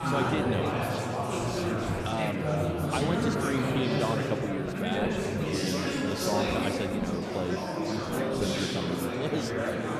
So I did know this. Um I went to stream PM Dawn a couple years back, and the song I said, you know, play set a drift on memory bliss.